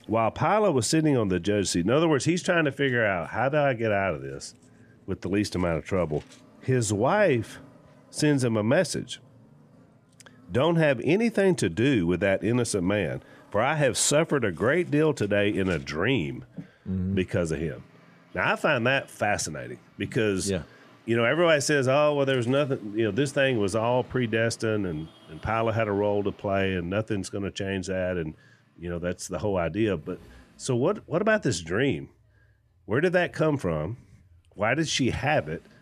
while Pilate was sitting on the judge's seat, in other words, he's trying to figure out how do I get out of this with the least amount of trouble. His wife sends him a message don't have anything to do with that innocent man for i have suffered a great deal today in a dream mm-hmm. because of him now i find that fascinating because yeah. you know everybody says oh well there's nothing you know this thing was all predestined and and pilar had a role to play and nothing's going to change that and you know that's the whole idea but so what what about this dream where did that come from why did she have it